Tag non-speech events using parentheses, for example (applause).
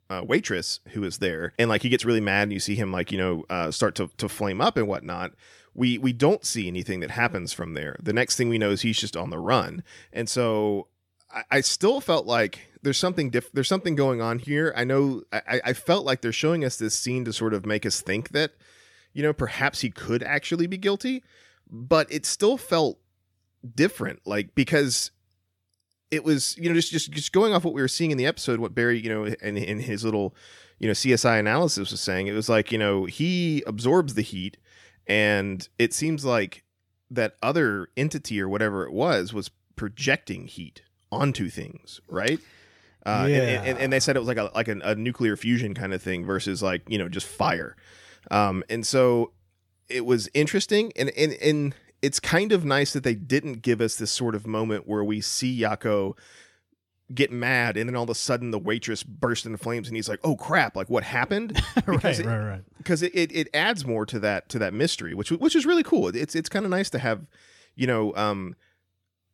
uh, waitress who is there, and like he gets really mad and you see him like, you know, uh, start to to flame up and whatnot, we we don't see anything that happens from there. The next thing we know is he's just on the run. And so I, I still felt like there's something diff there's something going on here. I know I, I felt like they're showing us this scene to sort of make us think that you know perhaps he could actually be guilty but it still felt different like because it was you know just just, just going off what we were seeing in the episode what barry you know in, in his little you know csi analysis was saying it was like you know he absorbs the heat and it seems like that other entity or whatever it was was projecting heat onto things right yeah. uh, and, and, and they said it was like a like a nuclear fusion kind of thing versus like you know just fire um, and so it was interesting and, and, and it's kind of nice that they didn't give us this sort of moment where we see Yako get mad and then all of a sudden the waitress bursts into flames and he's like oh crap like what happened because (laughs) right, right, right. cuz it, it, it adds more to that to that mystery which which is really cool it's it's kind of nice to have you know um